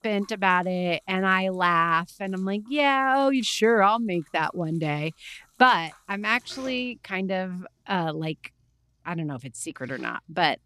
about it and I laugh and I'm like, yeah, oh you're sure, I'll make that one day. But I'm actually kind of uh like, I don't know if it's secret or not, but